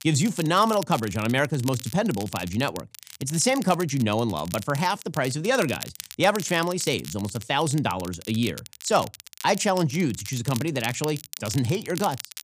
gives you phenomenal coverage on America's most dependable 5G network. It's the same coverage you know and love, but for half the price of the other guys. The average family saves almost $1,000 a year. So... I challenge you to choose a company that actually doesn't hate your guts